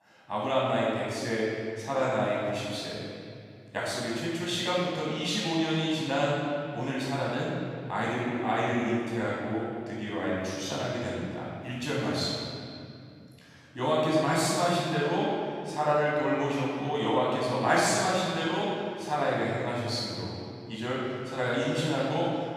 아브라함 나이 100세, 사라 나이 90세 약속의 최초 시간부터 25년이 지난 오늘 사라는 아이를 잉태하고 드디어 아이를 출산하게 됩니다 1절 말씀 영하께서 말씀하신 대로 사라를 돌보셨고 여호와께서 말씀하신 대로 사라에게 행하셨으므로 2절 사라가 임신하고